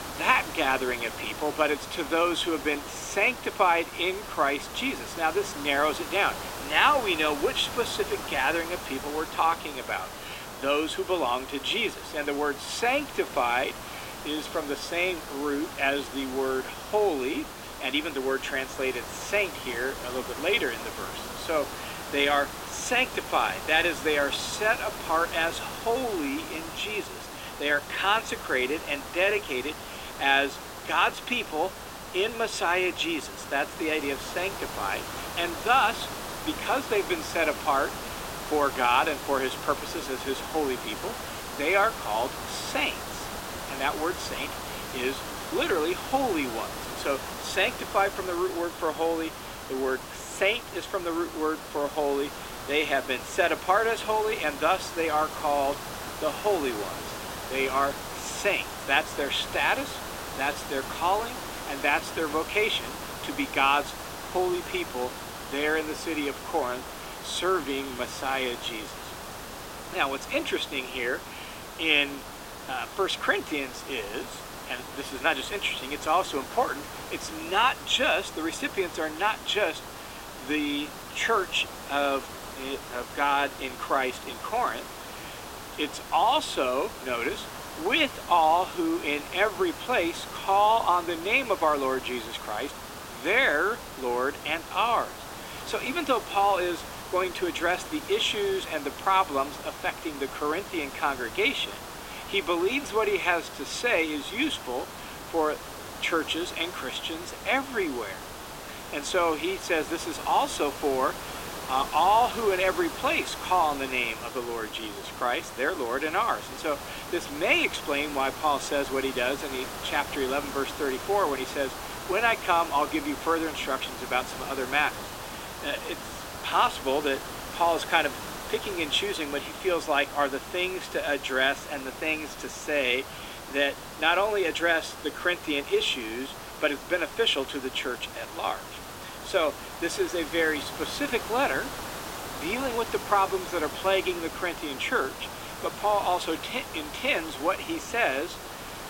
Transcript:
that gathering of people, but it's to those who have been sanctified in Christ Jesus. Now, this narrows it down. Now we know which specific gathering of people we're talking about those who belong to Jesus. And the word sanctified is from the same root as the word holy. And even the word translated saint here a little bit later in the verse. And so they are sanctified. That is, they are set apart as holy in Jesus. They are consecrated and dedicated as God's people in Messiah Jesus. That's the idea of sanctified. And thus, because they've been set apart for God and for his purposes as his holy people, they are called saints. And that word saint is holy. Literally, holy ones. And so, sanctified from the root word for holy, the word saint is from the root word for holy. They have been set apart as holy, and thus they are called the holy ones. They are saints. That's their status, that's their calling, and that's their vocation to be God's holy people there in the city of Corinth, serving Messiah Jesus. Now, what's interesting here in uh, 1 Corinthians is. And this is not just interesting, it's also important. It's not just, the recipients are not just the church of, of God in Christ in Corinth. It's also, notice, with all who in every place call on the name of our Lord Jesus Christ. Their Lord and ours. So even though Paul is going to address the issues and the problems affecting the Corinthian congregation, he believes what he has to say is useful for churches and Christians everywhere. And so he says this is also for. Uh, all who in every place call on the name of the Lord Jesus Christ, their Lord and ours. And so this may explain why Paul says what he does in he, chapter 11, verse 34, when he says, When I come, I'll give you further instructions about some other matters. Uh, it's Possible that Paul is kind of picking and choosing what he feels like are the things to address and the things to say that not only address the Corinthian issues, but is beneficial to the church at large. So, this is a very specific letter dealing with the problems that are plaguing the Corinthian church, but Paul also te- intends what he says